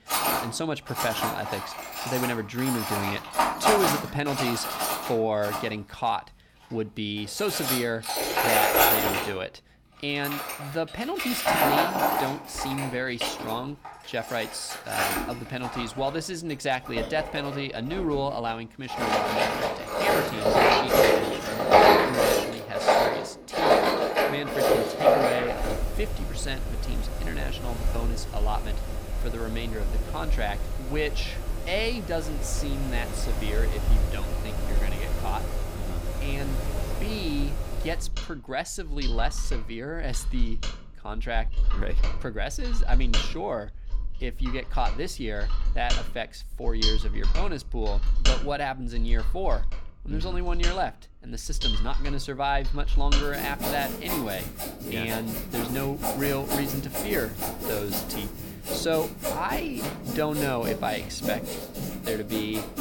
uh, and so much professional ethics that they would never dream of doing it. Two is that the penalties for getting caught would be so severe that they don't do it. And the penalties to me don't seem very strong. Jeff writes um, of the penalties while this isn't exactly a death penalty, a new rule allowing Commissioner Rob Manfred to hammer teams that cheat internationally, internationally has serious teeth. Manfred can take away up to 50% of a team's international bonus allotment for the remainder of the contract, which. A doesn't seem that severe if you don't think you're going to get caught. Uh-huh. And B gets progressively less severe as the contract right. progresses. I mean, sure, if you get caught this year, that affects four years of your bonus pool. But what happens in year four when mm-hmm. there's only one year left and the system's not going to survive much longer after that anyway? Yeah. And there's no real reason to fear. Those teeth. So I don't know if I expect there to be